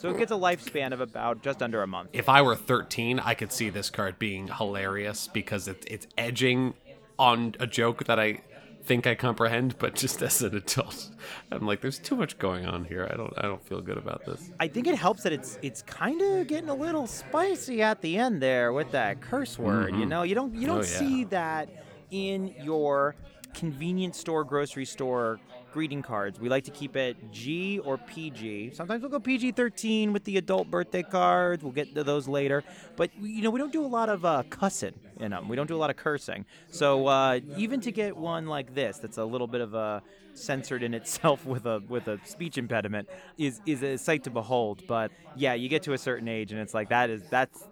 it gets a lifespan of about just under a month. If I were thirteen, I could see this card being hilarious because it's it's edging on a joke that I think I comprehend, but just as an adult, I'm like, there's too much going on here. I don't I don't feel good about this. I think it helps that it's it's kinda of getting a little spicy at the end there with that curse word. Mm-hmm. You know, you don't you don't oh, yeah. see that in your convenience store grocery store greeting cards we like to keep it g or pg sometimes we'll go pg-13 with the adult birthday cards we'll get to those later but we, you know we don't do a lot of uh cussing in them we don't do a lot of cursing so uh even to get one like this that's a little bit of a censored in itself with a with a speech impediment is is a sight to behold but yeah you get to a certain age and it's like that is